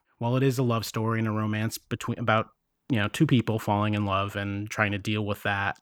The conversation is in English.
while it is a love story and a romance between about. You know, two people falling in love and trying to deal with